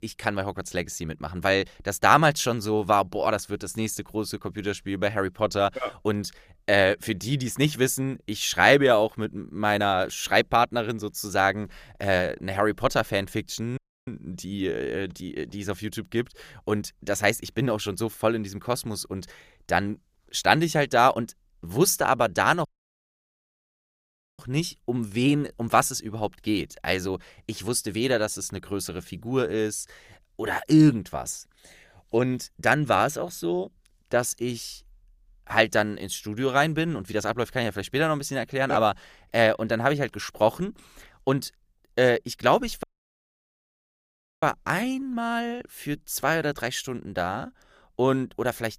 ich kann bei Hogwarts Legacy mitmachen, weil das damals schon so war, boah das wird das nächste große Computerspiel bei Harry Potter ja. und äh, für die, die es nicht wissen, ich schreibe ja auch mit meiner Schreibpartnerin sozusagen äh, eine Harry Potter Fanfiction, die, äh, die es auf YouTube gibt und das heißt, ich bin auch schon so voll in diesem Kosmos und dann stand ich halt da und wusste aber da noch nicht, um wen um was es überhaupt geht. Also ich wusste weder, dass es eine größere Figur ist oder irgendwas. Und dann war es auch so, dass ich halt dann ins Studio rein bin und wie das abläuft, kann ich ja vielleicht später noch ein bisschen erklären, ja. aber äh, und dann habe ich halt gesprochen und äh, ich glaube, ich war einmal für zwei oder drei Stunden da und oder